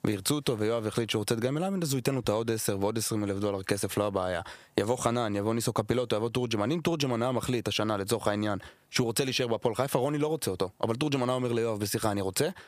וירצו אותו ויואב יחליט שהוא רוצה את גמל המדינז, אז הוא ייתן לו את העוד 10 ועוד 20 אלף דולר כסף, לא הבעיה. יבוא חנן, יבוא ניסו קפילוטו, יבוא תורג'מן. אם תורג'מן היה מחליט השנה, לצורך העניין, שהוא רוצה להישאר בהפועל חיפה, רוני לא רוצה אותו. אבל תורג'מן היה אומר ליואב בשיחה, אני רוצה.